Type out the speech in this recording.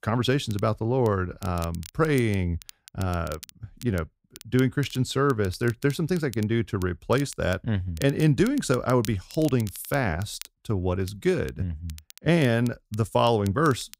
conversations about the Lord, um, praying, uh, you know, doing Christian service. There, there's some things I can do to replace that. Mm-hmm. And in doing so, I would be holding fast to what is good. Mm-hmm. And the following verse